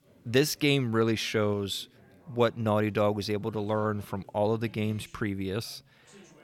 this game really shows what Naughty Dog was able to learn from all of the games previous